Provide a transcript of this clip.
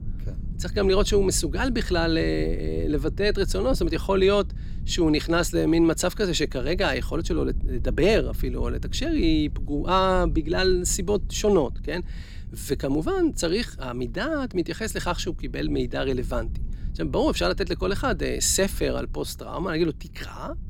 כן. צריך גם לראות שהוא מסוגל בכלל לבטא את רצונו, זאת אומרת, יכול להיות שהוא נכנס למין מצב כזה שכרגע היכולת שלו לדבר, אפילו לתקשר, היא פגועה בגלל סיבות שונות, כן? וכמובן, צריך, המידעת מתייחס לכך שהוא קיבל מידע רלוונטי. עכשיו, ברור, אפשר לתת לכל אחד ספר על פוסט-טראומה, נגיד לו, תקרא,